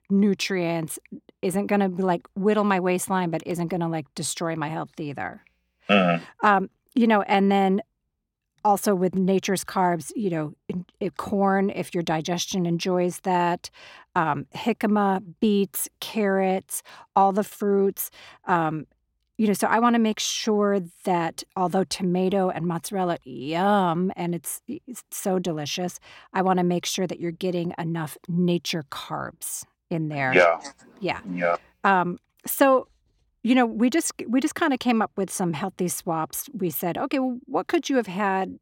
nutrients, isn't going to like whittle my waistline, but isn't going to like destroy my health either. Mm-hmm. Um, you know, and then also with nature's carbs, you know, in, in corn if your digestion enjoys that, um, jicama, beets, carrots, all the fruits. Um, you know, so I want to make sure that although tomato and mozzarella, yum, and it's, it's so delicious, I want to make sure that you're getting enough nature carbs in there. Yeah, yeah. yeah. Um. So, you know, we just we just kind of came up with some healthy swaps. We said, okay, well, what could you have had